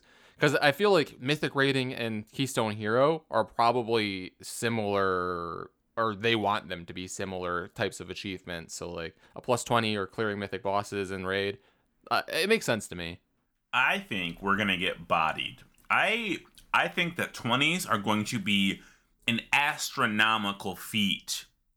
because I feel like mythic raiding and Keystone Hero are probably similar, or they want them to be similar types of achievements. So like a plus twenty or clearing mythic bosses and raid, uh, it makes sense to me. I think we're gonna get bodied. I I think that twenties are going to be an astronomical feat.